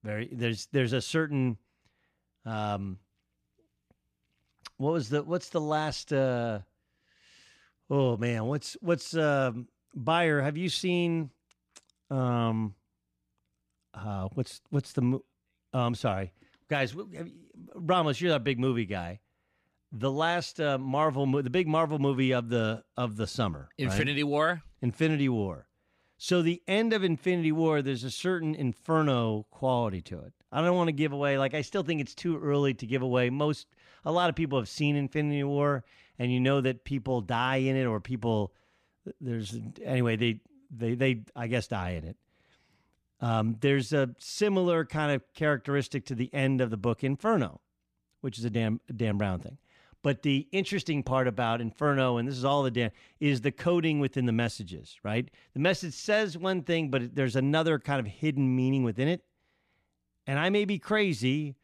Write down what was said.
Very there's there's a certain um, What was the what's the last? Uh, oh man, what's what's um, buyer? Have you seen? Um. uh What's what's the? Mo- oh, I'm sorry, guys. Have, have, Ramos, you're that big movie guy. The last uh, Marvel, mo- the big Marvel movie of the of the summer, Infinity right? War. Infinity War. So the end of Infinity War, there's a certain inferno quality to it. I don't want to give away. Like I still think it's too early to give away. Most a lot of people have seen Infinity War, and you know that people die in it, or people. There's anyway they. They, they I guess die in it. Um, there's a similar kind of characteristic to the end of the book, Inferno, which is a damn damn brown thing. But the interesting part about Inferno, and this is all the damn, is the coding within the messages, right? The message says one thing, but there's another kind of hidden meaning within it. And I may be crazy,